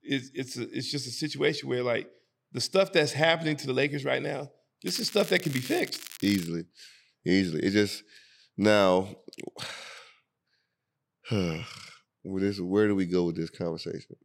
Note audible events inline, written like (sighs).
it's it's a, it's just a situation where like the stuff that's happening to the Lakers right now, this is stuff that can be fixed easily, easily. It just now, this (sighs) where do we go with this conversation?